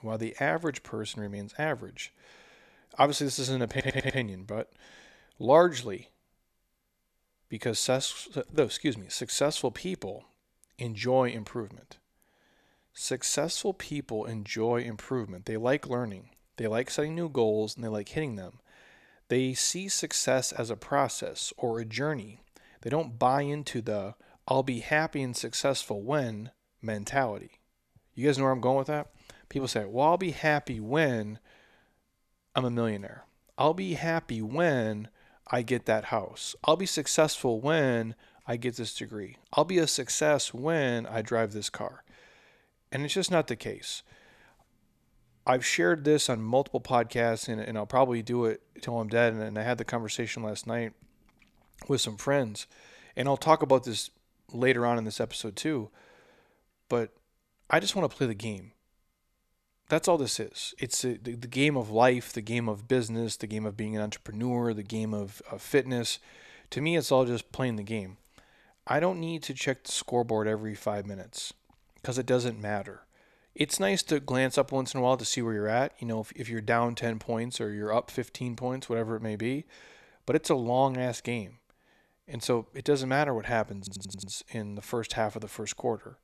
while the average person remains average. Obviously, this is an opinion, but largely because ses- though, excuse me, successful people enjoy improvement. Successful people enjoy improvement. They like learning, they like setting new goals, and they like hitting them. They see success as a process or a journey, they don't buy into the i'll be happy and successful when. mentality you guys know where i'm going with that people say well i'll be happy when i'm a millionaire i'll be happy when i get that house i'll be successful when i get this degree i'll be a success when i drive this car and it's just not the case i've shared this on multiple podcasts and, and i'll probably do it until i'm dead and, and i had the conversation last night with some friends and i'll talk about this Later on in this episode, too, but I just want to play the game. That's all this is. It's a, the, the game of life, the game of business, the game of being an entrepreneur, the game of, of fitness. To me, it's all just playing the game. I don't need to check the scoreboard every five minutes because it doesn't matter. It's nice to glance up once in a while to see where you're at. You know, if, if you're down 10 points or you're up 15 points, whatever it may be, but it's a long ass game and so it doesn't matter what happens in the first half of the first quarter